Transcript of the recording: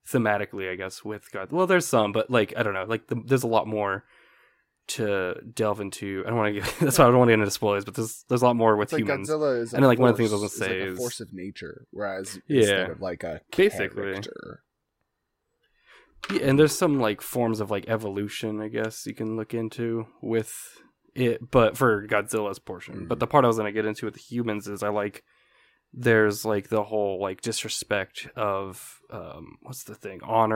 thematically i guess with god well there's some but like i don't know like the, there's a lot more to delve into i don't want to get that's yeah. why so i don't want to get into spoilers but there's there's a lot more with it's humans like and then, like one of the things i was gonna is say like is a force of nature whereas yeah instead of, like a Basically. character yeah, And there's some like forms of like evolution, I guess you can look into with it, but for Godzilla's portion, mm. but the part I was going to get into with the humans is I like there's like the whole like disrespect of um, what's the thing,